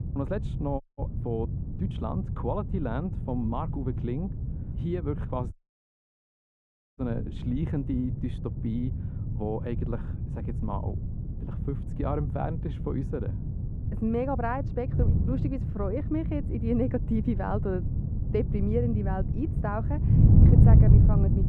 Und als letztes noch von Deutschland, Quality Land, von Marc-Uwe Kling. Hier wirklich quasi so eine schleichende Dystopie, die eigentlich, sag jetzt mal, vielleicht 50 Jahre entfernt ist von unseren. Ein mega breites Spektrum. Lustigerweise freue ich mich jetzt, in diese negative Welt oder deprimierende Welt einzutauchen. Ich würde sagen, wir fangen